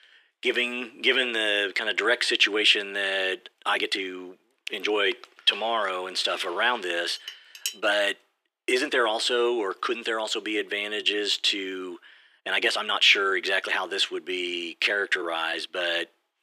giving given the kind of direct situation that i get to enjoy tomorrow and stuff around this but isn't there also or couldn't there also be advantages to and I guess I'm not sure exactly how this would be characterized but